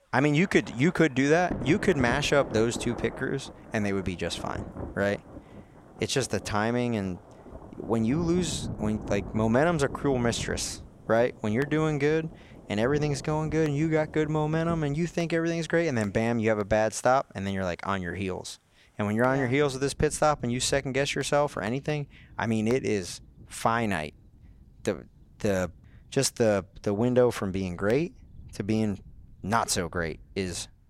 i mean you could you could do that you could mash up those two pickers and they would be just fine right it's just the timing and when you lose when like momentum's a cruel mistress right when you're doing good and everything's going good and you got good momentum and you think everything's great, and then bam, you have a bad stop, and then you're like on your heels. And when you're yeah. on your heels with this pit stop and you second guess yourself or anything, I mean it is finite. The the just the the window from being great to being not so great is